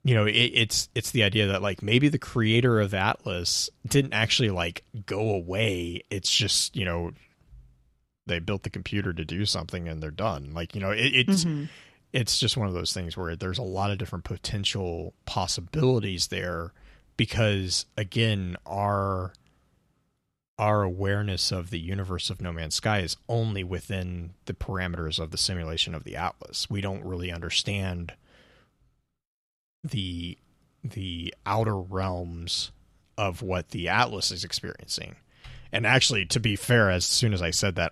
you know it, it's it's the idea that like maybe the creator of atlas didn't actually like go away it's just you know they built the computer to do something and they're done like you know it, it's mm-hmm. It's just one of those things where there's a lot of different potential possibilities there because again our our awareness of the universe of No Man's Sky is only within the parameters of the simulation of the Atlas. We don't really understand the the outer realms of what the Atlas is experiencing and actually to be fair as soon as i said that